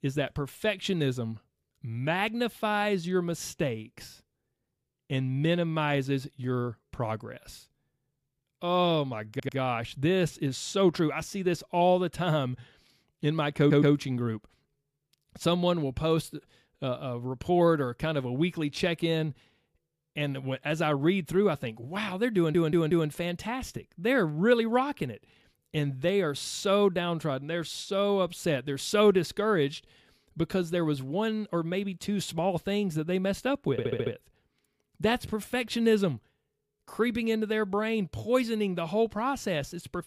is that perfectionism magnifies your mistakes and minimizes your progress. Oh my gosh, this is so true. I see this all the time in my coaching group. Someone will post a, a report or kind of a weekly check in. And as I read through, I think, wow, they're doing fantastic. They're really rocking it. And they are so downtrodden. They're so upset. They're so discouraged because there was one or maybe two small things that they messed up with. That's perfectionism creeping into their brain, poisoning the whole process. It's